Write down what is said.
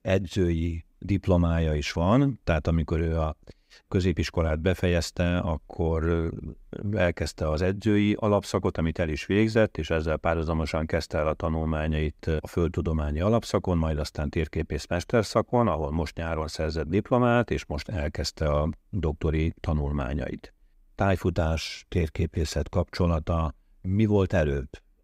edzői diplomája is van, tehát amikor ő a középiskolát befejezte, akkor elkezdte az edzői alapszakot, amit el is végzett, és ezzel párhuzamosan kezdte el a tanulmányait a földtudományi alapszakon, majd aztán térképész mesterszakon, ahol most nyáron szerzett diplomát, és most elkezdte a doktori tanulmányait. Tájfutás, térképészet kapcsolata mi volt előbb?